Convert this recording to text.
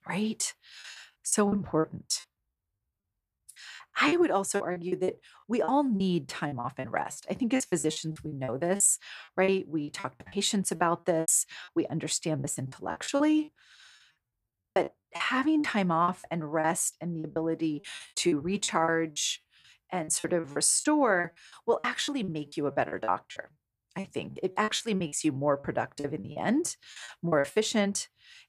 right so important. I would also argue that we all need time off and rest. I think as physicians, we know this, right? We talk to patients about this, we understand this intellectually. But having time off and rest and the ability to recharge and sort of restore will actually make you a better doctor. I think it actually makes you more productive in the end, more efficient,